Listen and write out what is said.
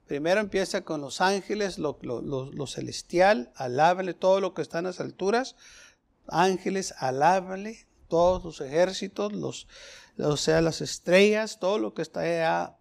Primero empieza con los ángeles, lo, lo, lo, lo celestial, alábale todo lo que está en las alturas. Ángeles, alábale todos sus ejércitos, los... O sea, las estrellas, todo lo que está allá